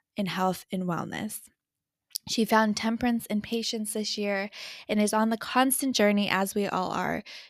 in health and wellness she found temperance and patience this year and is on the constant journey as we all are